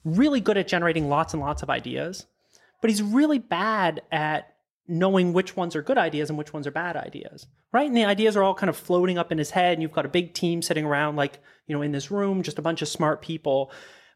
really good at generating lots and lots of ideas, but he's really bad at knowing which ones are good ideas and which ones are bad ideas. Right? And the ideas are all kind of floating up in his head and you've got a big team sitting around like, you know, in this room, just a bunch of smart people.